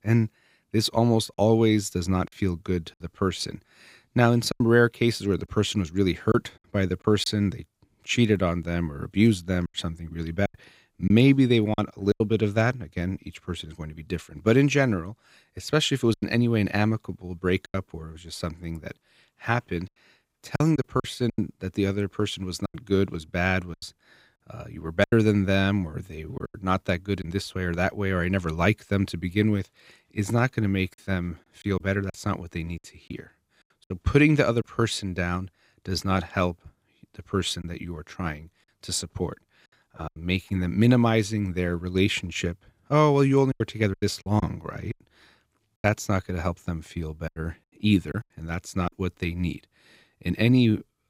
And this almost always does not feel good to the person. Now, in some rare cases where the person was really hurt by the person, they cheated on them or abused them or something really bad, maybe they want a little bit of that. Again, each person is going to be different. But in general, especially if it was in any way an amicable breakup or it was just something that happened, telling the person that the other person was not good, was bad, was uh, you were better than them, or they were not that good in this way or that way, or I never liked them to begin with. Is not going to make them feel better. That's not what they need to hear. So putting the other person down does not help the person that you are trying to support. Um, making them minimizing their relationship, oh, well, you only were together this long, right? That's not going to help them feel better either. And that's not what they need. In any